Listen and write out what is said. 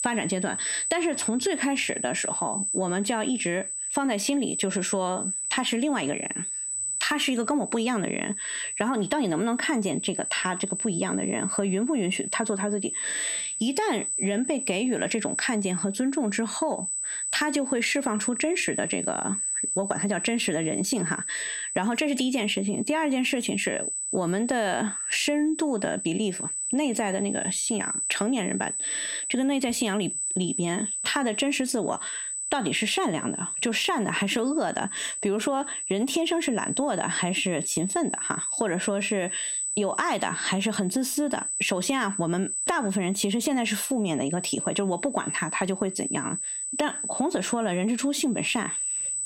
发展阶段。但是从最开始的时候，我们就要一直放在心里，就是说他是另外一个人。他是一个跟我不一样的人，然后你到底能不能看见这个他这个不一样的人和允不允许他做他自己？一旦人被给予了这种看见和尊重之后，他就会释放出真实的这个，我管他叫真实的人性哈。然后这是第一件事情，第二件事情是我们的深度的 belief，内在的那个信仰。成年人吧，这个内在信仰里里边他的真实自我。到底是善良的就善的还是恶的？比如说人天生是懒惰的还是勤奋的？哈，或者说是有爱的还是很自私的？首先啊，我们大部分人其实现在是负面的一个体会，就是我不管他，他就会怎样。但孔子说了，人之初，性本善